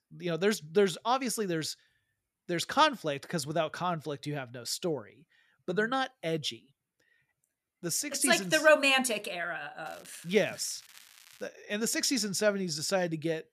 know, there's, there's obviously there's, there's conflict because without conflict, you have no story. But they're not edgy. The sixties, like the s- romantic era of, yes. In the 60s and the sixties and seventies, decided to get